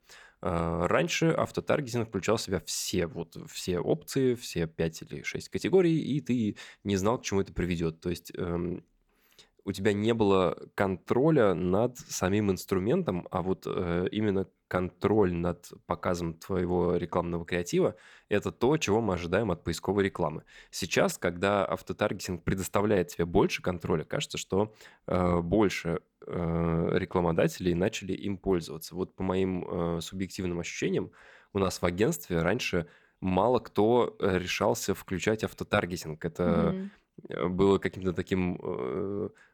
Раньше автотаргетинг включал в себя все, вот, все опции, все 5 или 6 категорий, и ты не знал, к чему это приведет. То есть у тебя не было контроля над самим инструментом, а вот э, именно контроль над показом твоего рекламного креатива, это то, чего мы ожидаем от поисковой рекламы. Сейчас, когда автотаргетинг предоставляет тебе больше контроля, кажется, что э, больше э, рекламодателей начали им пользоваться. Вот по моим э, субъективным ощущениям, у нас в агентстве раньше мало кто решался включать автотаргетинг. Это mm-hmm. было каким-то таким... Э,